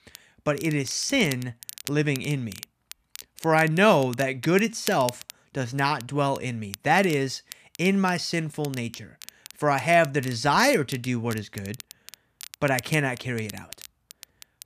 But it is sin living in me. For I know that good itself does not dwell in me, that is, in my sinful nature. For I have the desire to do what is good, but I cannot carry it out.